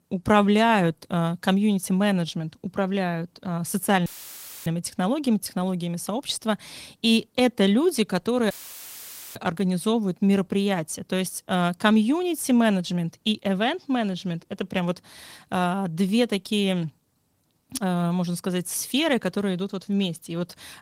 uh, управляют комьюнити uh, менеджмент, управляют uh, социальными технологиями, технологиями сообщества. И это люди, которые организовывают мероприятия. То есть комьюнити uh, менеджмент и event менеджмент это прям вот uh, две такие можно сказать, сферы, которые идут вот вместе. И вот